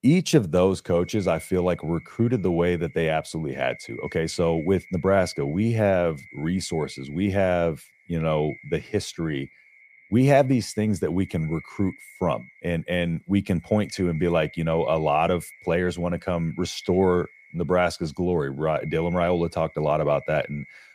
each of those coaches I feel like recruited the way that they absolutely had to. Okay. So with Nebraska, we have resources, we have, you know, the history. We have these things that we can recruit from, and and we can point to and be like, you know, a lot of players want to come restore Nebraska's glory. Ryan, Dylan Raiola talked a lot about that, and